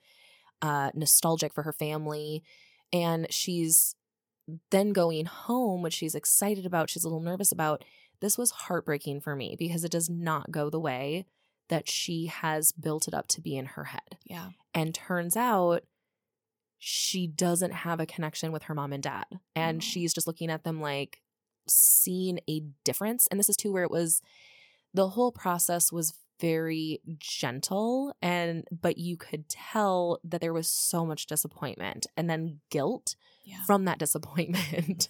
uh, nostalgic for her family. And she's then going home, which she's excited about. She's a little nervous about. This was heartbreaking for me because it does not go the way that she has built it up to be in her head. Yeah. And turns out she doesn't have a connection with her mom and dad and mm. she's just looking at them like seeing a difference and this is too where it was the whole process was very gentle and but you could tell that there was so much disappointment and then guilt yeah. from that disappointment